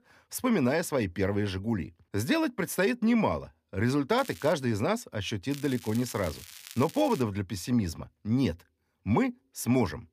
вспоминая свои первые «Жигули». Сделать предстоит немало. Результаты каждый из нас ощутит далеко не сразу. Но поводов для пессимизма нет. Мы сможем.